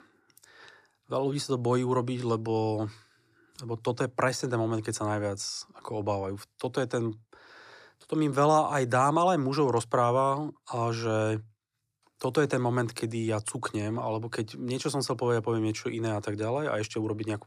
Veľa ľudí sa to bojí urobiť, lebo, lebo toto je presne ten moment, keď sa najviac ako obávajú. Toto, je ten, toto mi veľa aj dám, ale aj mužov rozpráva, a že toto je ten moment, kedy ja cuknem, alebo keď niečo som chcel povedať poviem niečo iné a tak ďalej, a ešte urobiť